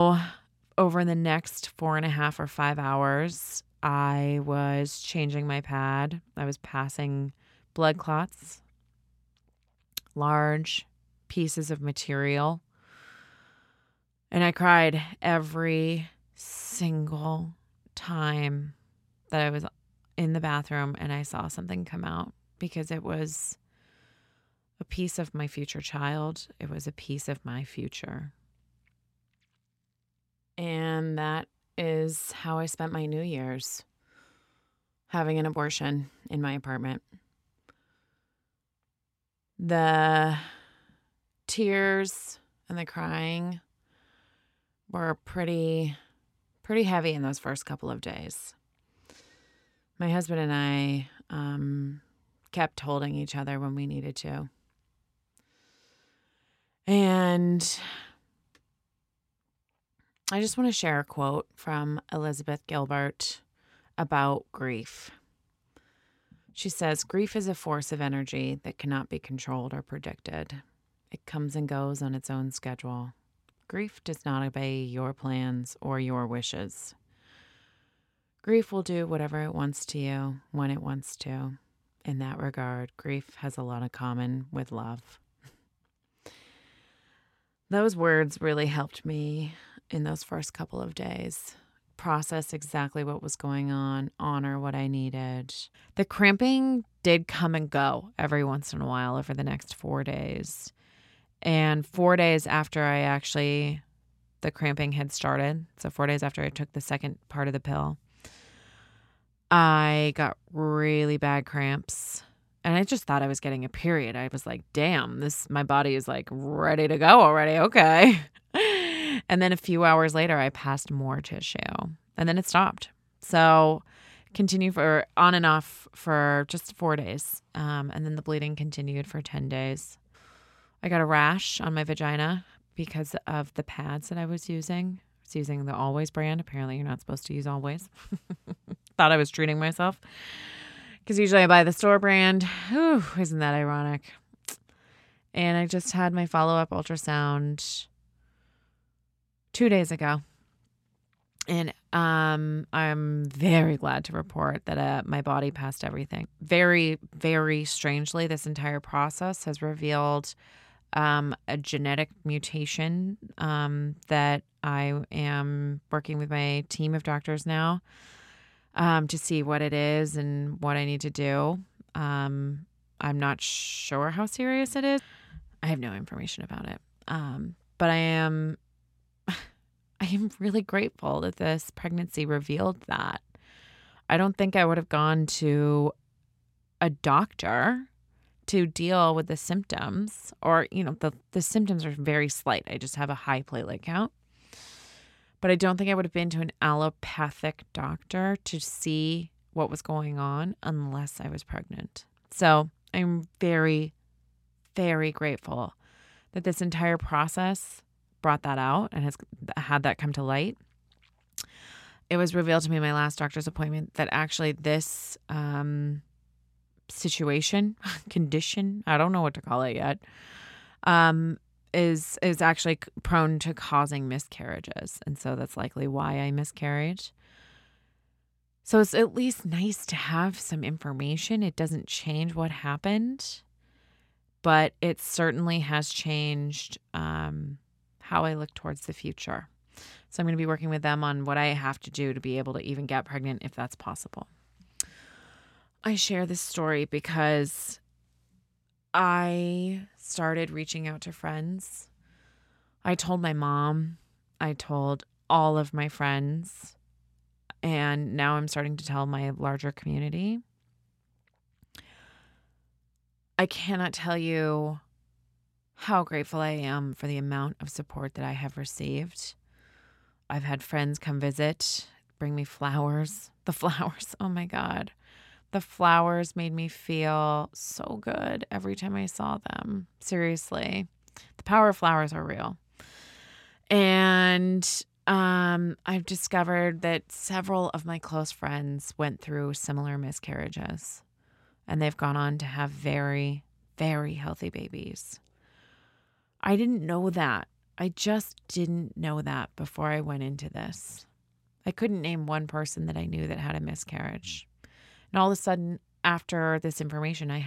over the next four and a half or five hours, I was changing my pad. I was passing blood clots, large pieces of material. And I cried every single time that I was in the bathroom and I saw something come out because it was. A piece of my future child. It was a piece of my future. And that is how I spent my New Year's having an abortion in my apartment. The tears and the crying were pretty, pretty heavy in those first couple of days. My husband and I um, kept holding each other when we needed to. And I just want to share a quote from Elizabeth Gilbert about grief. She says, Grief is a force of energy that cannot be controlled or predicted, it comes and goes on its own schedule. Grief does not obey your plans or your wishes. Grief will do whatever it wants to you when it wants to. In that regard, grief has a lot in common with love those words really helped me in those first couple of days process exactly what was going on honor what i needed the cramping did come and go every once in a while over the next 4 days and 4 days after i actually the cramping had started so 4 days after i took the second part of the pill i got really bad cramps and I just thought I was getting a period. I was like, "Damn, this my body is like ready to go already." Okay. And then a few hours later, I passed more tissue, and then it stopped. So, continued for on and off for just four days, um, and then the bleeding continued for ten days. I got a rash on my vagina because of the pads that I was using. I was using the Always brand. Apparently, you're not supposed to use Always. thought I was treating myself because usually I buy the store brand. Ooh, isn't that ironic? And I just had my follow-up ultrasound 2 days ago. And um I'm very glad to report that uh, my body passed everything. Very very strangely, this entire process has revealed um a genetic mutation um that I am working with my team of doctors now um to see what it is and what i need to do. Um i'm not sure how serious it is. I have no information about it. Um but i am i am really grateful that this pregnancy revealed that i don't think i would have gone to a doctor to deal with the symptoms or you know the the symptoms are very slight. I just have a high platelet count but i don't think i would have been to an allopathic doctor to see what was going on unless i was pregnant so i'm very very grateful that this entire process brought that out and has had that come to light it was revealed to me in my last doctor's appointment that actually this um, situation condition i don't know what to call it yet um is is actually prone to causing miscarriages, and so that's likely why I miscarried. So it's at least nice to have some information. It doesn't change what happened, but it certainly has changed um, how I look towards the future. So I'm going to be working with them on what I have to do to be able to even get pregnant, if that's possible. I share this story because. I started reaching out to friends. I told my mom. I told all of my friends. And now I'm starting to tell my larger community. I cannot tell you how grateful I am for the amount of support that I have received. I've had friends come visit, bring me flowers, the flowers. Oh my God. The flowers made me feel so good every time I saw them. Seriously, the power of flowers are real. And um, I've discovered that several of my close friends went through similar miscarriages and they've gone on to have very, very healthy babies. I didn't know that. I just didn't know that before I went into this. I couldn't name one person that I knew that had a miscarriage and all of a sudden after this information i